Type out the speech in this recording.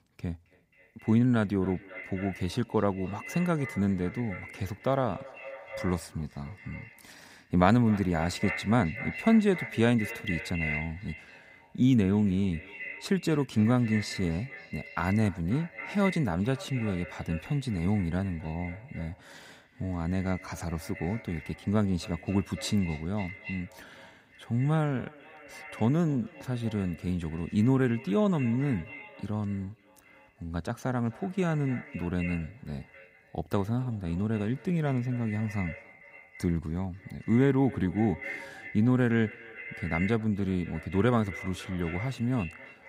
보이는 라디오로 보고 계실 거라고 막 생각이 드는데도 계속 따라 불렀습니다. 음. 많은 분들이 아시겠지만 이 편지에도 비하인드 스토리 있잖아요. 이, 이 내용이 실제로 김광진 씨의 네, 아내분이 헤어진 남자친구에게 받은 편지 내용이라는 거. 네. 뭐 아내가 가사로 쓰고 또 이렇게 김광진 씨가 곡을 붙인 거고요. 음. 정말 저는 사실은 개인적으로 이 노래를 뛰어넘는 이런 뭔가 짝사랑을 포기하는 노래는 네, 없다고 생각합니다. 이 노래가 1등이라는 생각이 항상 들고요. 네, 의외로 그리고 이 노래를 이렇게 남자분들이 뭐 이렇게 노래방에서 부르시려고 하시면